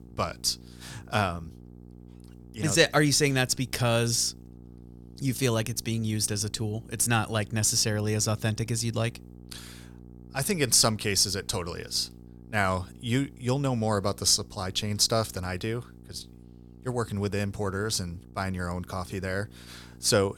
but um, you is know, it? Are you saying that's because? you feel like it's being used as a tool. It's not like necessarily as authentic as you'd like. I think in some cases it totally is. Now, you you'll know more about the supply chain stuff than I do cuz you're working with the importers and buying your own coffee there. So,